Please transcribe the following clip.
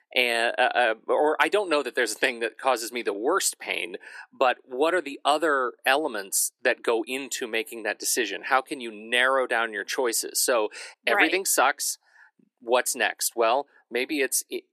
and uh, uh, or I don't know that there's a thing that causes me the worst pain. But what are the other elements that go into making that decision? How can you narrow down your choices? So everything right. sucks. What's next? Well, maybe it's